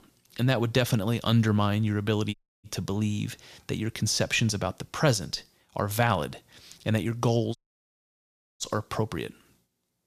and that would definitely undermine your ability to believe that your conceptions about the present are valid, and that your goals are appropriate,